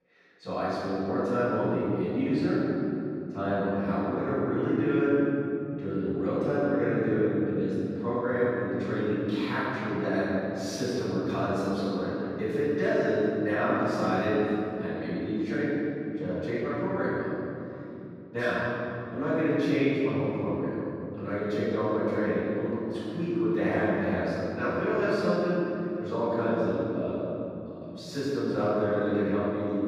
So, I spend more time on the end user, time on how we're going to really do it. During the real time that we're going to do it, and does the program and the training capture that system or concept somewhere in there? If it doesn't, now I've decided I maybe need to train, uh, change my program up. Now, I'm not going to change my whole program. I'm not going to change all my training. I want to tweak what they have if they have something. Now, if we don't have something, there's all kinds of uh, uh, systems out there that can help you